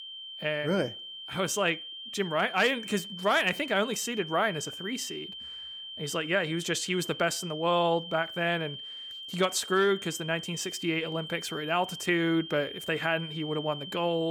And Really? I was like, "Jim Ryan? I didn't cuz Ryan, I think I only seeded Ryan as a 3 seed." And he's like, "Yeah, he was just he was the best in the world back then and he got screwed cuz the 1968 Olympics were at altitude, but if they hadn't, he would have won the